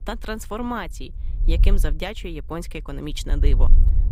та трансформації, яким завдячує японське економічне диво.